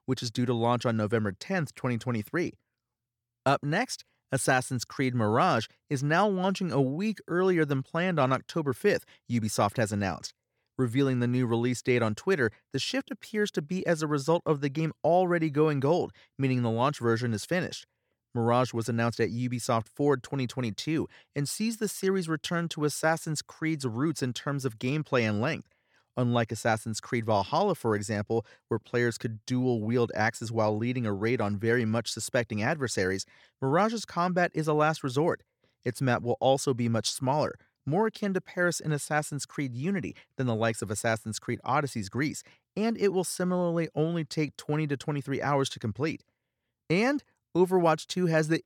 which is due to launch on November 10, 2023. Up next, Assassin's Creed Mirage is now launching a week earlier than planned on October 5th, Ubisoft has announced, revealing the new release date on Twitter. The shift appears to be as a result of the game already going gold, meaning the launch version is finished. Mirage was announced at Ubisoft Ford 2022 and sees the series return to Assassin's Creed's roots in terms of gameplay and length. Unlike Assassin's Creed Valhalla, for example, where players could dual-wield axes while leading a raid on very much-suspecting adversaries, Mirage's combat is a last resort. Its map will also be much smaller, more akin to Paris in Assassin's Creed Unity than the likes of Assassin's Creed Odyssey's Greece, and it will similarly only take 20 to 23 hours to complete. And... Overwatch 2 has the